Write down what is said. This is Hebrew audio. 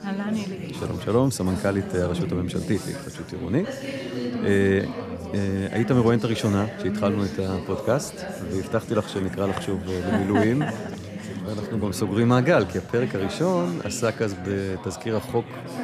אלי. שלום שלום, סמנכ"לית הרשות הממשלתית להתחדשות עירונית. היית המרואיינת הראשונה כשהתחלנו את הפודקאסט, והבטחתי לך שנקרא לך שוב למילואים. ואנחנו גם סוגרים מעגל, כי הפרק הראשון עסק אז בתזכיר החוק